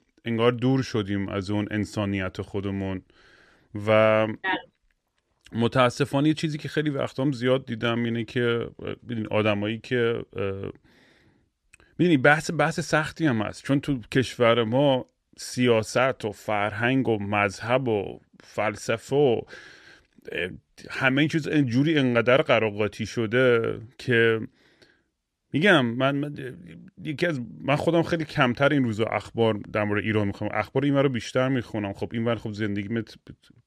انگار دور شدیم از اون انسانیت خودمون و متاسفانه یه چیزی که خیلی وقتام زیاد دیدم اینه که آدمایی که میدینی بحث بحث سختی هم هست چون تو کشور ما سیاست و فرهنگ و مذهب و فلسفه و همه این چیز اینجوری انقدر قراقاتی شده که میگم من, من یکی از من خودم خیلی کمتر این روزا اخبار در مورد ایران میخونم اخبار این رو بیشتر میخونم خب این ور خب زندگی